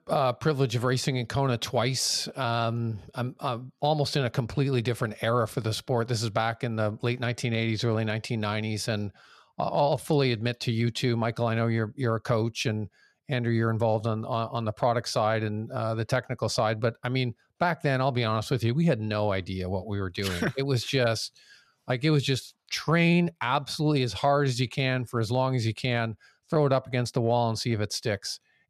uh, privilege of racing in Kona twice. Um, I'm, I'm almost in a completely different era for the sport. This is back in the late 1980s, early 1990s, and I'll fully admit to you, too, Michael. I know you're you're a coach and. Andrew, you're involved on on the product side and uh, the technical side, but I mean, back then, I'll be honest with you, we had no idea what we were doing. it was just like it was just train absolutely as hard as you can for as long as you can, throw it up against the wall and see if it sticks.